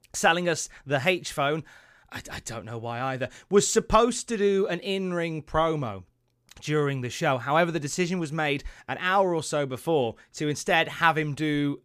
selling us the H-phone, I-, I don't know why either, was supposed to do an in-ring promo. During the show, however, the decision was made an hour or so before to instead have him do